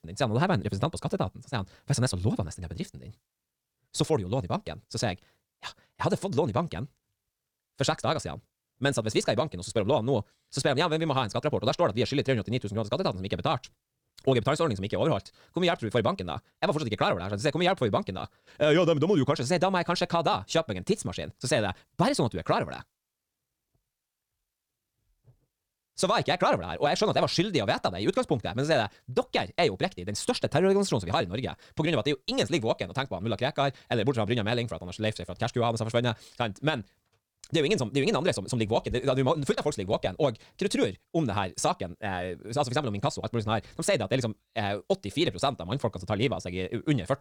din, sier han Og det her var en representant på skatteetaten. Så sier han, hvis han er så lovende til den bedriften din, så får du jo lån i banken. Så sier jeg, ja, jeg hadde fått lån i banken for seks dager siden. Mens at hvis vi skal i banken og så spør om lån nå, så spør de om ja, vi må ha en skatterapport. Og der står det at vi er skyldig i 389 000 kr til skatteetaten, som ikke er betalt, og en betalingsordning som ikke er overholdt. Hvor mye hjelp tror du vi får i banken da? Jeg var fortsatt ikke klar over det. Så jeg, sier så jeg, eh, ja, da, da jeg, da må jeg kanskje, hva da? Kjøpe meg en tidsmaskin? Så sier jeg det. Så bare sånn at du er klar over det. Så var jeg ikke jeg klar over det her, og jeg skjønner at jeg var skyldig og vedtok det i utgangspunktet, men så sier jeg det. Dere er jo oppriktig den største terrororganisasjonen som vi har i Norge, på grunn av at det er jo ingen som ligger våken og tenker på han mulla Krekar, eller bortsett fra Brynjar Meling, for at Leif sier for at cash-kua hans har forsvunnet. Sant? Men det er jo ingen som, det er jo ingen andre som, som ligger våken. Det, det, er, det er fullt av folk som ligger våken, Og hva du tror du om det her saken, eh, altså f.eks. om inkasso? og her, De sier det at det er liksom 84 av mannfolkene som tar livet av seg i under